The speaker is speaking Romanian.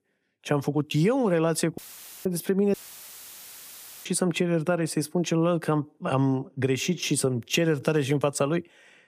ce am făcut eu în relație cu spune despre mine reușit să-mi cer iertare și să-i spun celălalt că am, am greșit și să-mi cer iertare și în fața lui,